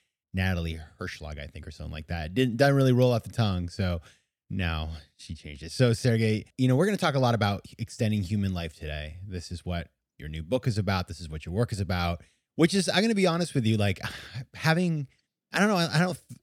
Natalie Hirschlog, I think, or something like that. Didn't, not really roll off the tongue. So now she changed it. So Sergey, you know, we're going to talk a lot about extending human life today. This is what your new book is about, this is what your work is about, which is, I'm going to be honest with you, like having, I don't know. I, I